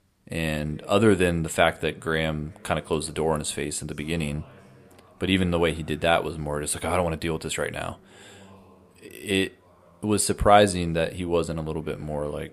And other than the fact that Graham kind of closed the door on his face in the beginning, but even the way he did that was more just like, I don't want to deal with this right now. It was surprising that he wasn't a little bit more